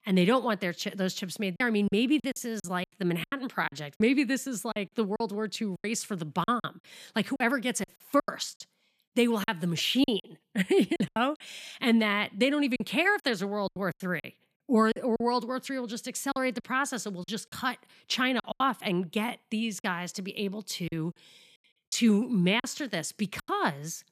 and they don't want their chi- those chips made there. I mean, maybe this is like the Manhattan Project. Maybe this is like the World War II race for the bomb. Like whoever gets it first, they will have the machine, you know, and that they don't even care if there's a World War Three or, or World War Three will just accelerate the process It will just cut China off and get these guys to be able to to master this because.